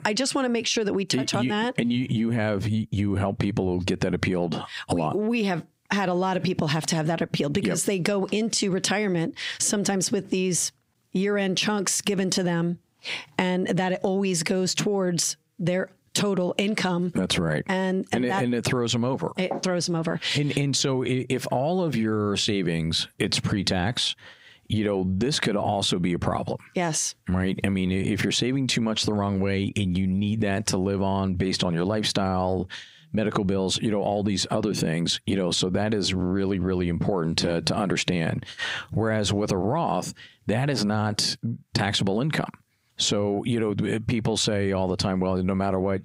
I just want to make sure that we touch it, on you, that. And you you have you help people who get that appealed a we, lot. We have had a lot of people have to have that appealed because yep. they go into retirement sometimes with these year end chunks given to them. And that it always goes towards their Total income. That's right, and and, and, it, that, and it throws them over. It throws them over. And and so, if all of your savings, it's pre tax. You know, this could also be a problem. Yes, right. I mean, if you're saving too much the wrong way, and you need that to live on based on your lifestyle, medical bills, you know, all these other things, you know, so that is really really important to to understand. Whereas with a Roth, that is not taxable income. So, you know, people say all the time, well, no matter what,